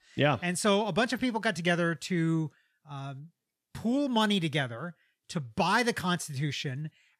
Yeah. And so a bunch of people got together to um, pool money together to buy the Constitution,